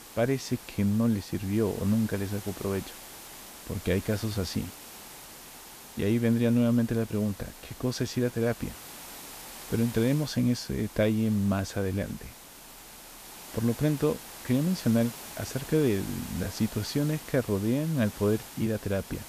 parece que no le sirvió o nunca le sacó provecho, porque hay casos así. Y ahí vendría nuevamente la pregunta, ¿qué cosa es ir a terapia? Pero entraremos en ese detalle más adelante. Por lo pronto, quería mencionar acerca de las situaciones que rodean al poder ir a terapia.